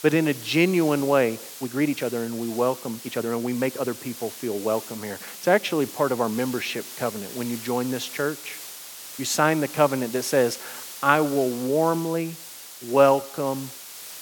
But in a genuine way, we greet each other and we welcome each other and we make other people feel welcome here. It's actually part of our membership covenant. When you join this church, you sign the covenant that says, I will warmly welcome